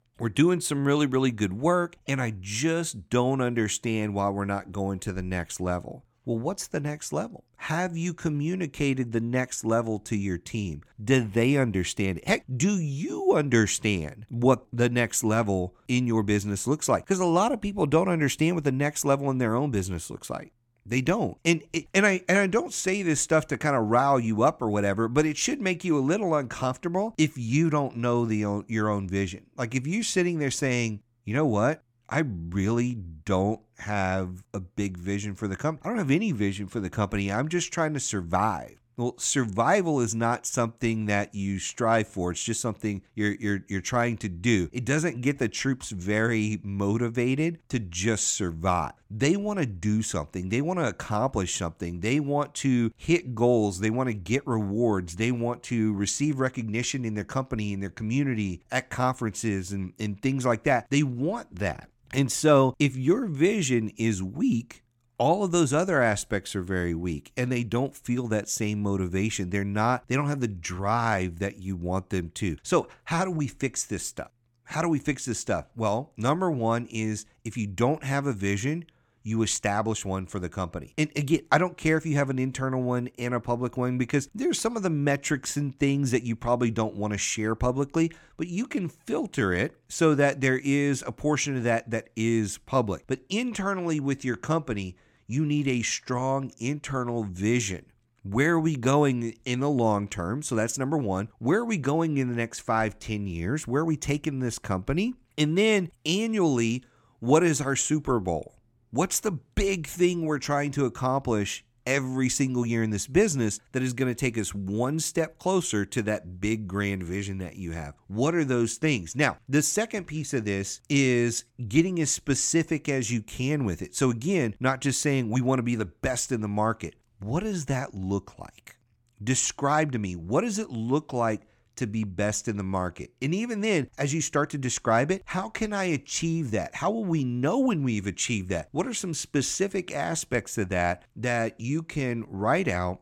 we're doing some really really good work and i just don't understand why we're not going to the next level well what's the next level have you communicated the next level to your team do they understand it? heck do you understand what the next level in your business looks like because a lot of people don't understand what the next level in their own business looks like they don't and and i and i don't say this stuff to kind of rile you up or whatever but it should make you a little uncomfortable if you don't know the your own vision like if you're sitting there saying you know what I really don't have a big vision for the company. I don't have any vision for the company. I'm just trying to survive. Well, survival is not something that you strive for, it's just something you're, you're, you're trying to do. It doesn't get the troops very motivated to just survive. They want to do something, they want to accomplish something, they want to hit goals, they want to get rewards, they want to receive recognition in their company, in their community, at conferences and, and things like that. They want that. And so, if your vision is weak, all of those other aspects are very weak and they don't feel that same motivation. They're not, they don't have the drive that you want them to. So, how do we fix this stuff? How do we fix this stuff? Well, number one is if you don't have a vision, you establish one for the company. And again, I don't care if you have an internal one and a public one because there's some of the metrics and things that you probably don't want to share publicly, but you can filter it so that there is a portion of that that is public. But internally with your company, you need a strong internal vision. Where are we going in the long term? So that's number one. Where are we going in the next five, 10 years? Where are we taking this company? And then annually, what is our Super Bowl? What's the big thing we're trying to accomplish every single year in this business that is going to take us one step closer to that big grand vision that you have? What are those things? Now, the second piece of this is getting as specific as you can with it. So again, not just saying we want to be the best in the market. What does that look like? Describe to me what does it look like? To be best in the market. And even then, as you start to describe it, how can I achieve that? How will we know when we've achieved that? What are some specific aspects of that that you can write out?